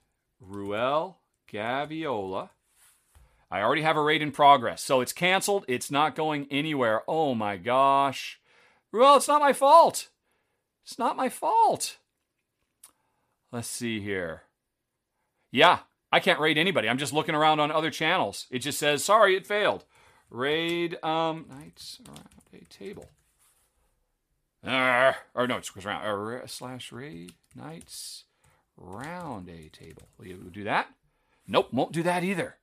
Ruel Gaviola. I already have a raid in progress. So it's canceled. It's not going anywhere. Oh my gosh. Ruel, it's not my fault. It's not my fault. Let's see here. Yeah, I can't raid anybody. I'm just looking around on other channels. It just says, sorry, it failed. Raid um knights around a table. Arr, or no, it's around uh, slash raid nights around a table. Will you do that? Nope, won't do that either.